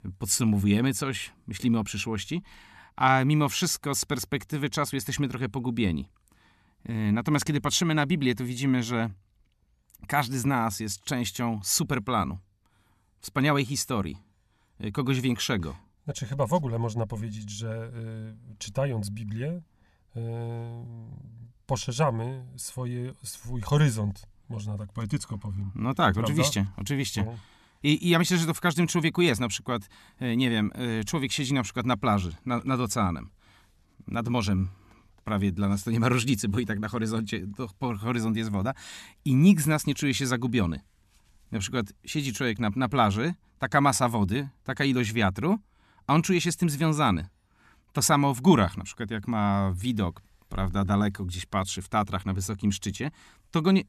podsumowujemy coś, myślimy o przyszłości, a mimo wszystko z perspektywy czasu jesteśmy trochę pogubieni. Natomiast kiedy patrzymy na Biblię, to widzimy, że każdy z nas jest częścią superplanu, wspaniałej historii, kogoś większego. Znaczy, chyba w ogóle można powiedzieć, że yy, czytając Biblię, yy poszerzamy swoje, swój horyzont, można tak poetycko powiem. No tak, Prawda? oczywiście, oczywiście. Mhm. I, I ja myślę, że to w każdym człowieku jest. Na przykład, nie wiem, człowiek siedzi na przykład na plaży, nad, nad oceanem, nad morzem, prawie dla nas to nie ma różnicy, bo i tak na horyzoncie to, horyzont jest woda i nikt z nas nie czuje się zagubiony. Na przykład siedzi człowiek na, na plaży, taka masa wody, taka ilość wiatru, a on czuje się z tym związany. To samo w górach, na przykład, jak ma widok Prawda, daleko gdzieś patrzy w Tatrach na wysokim szczycie, to go nie,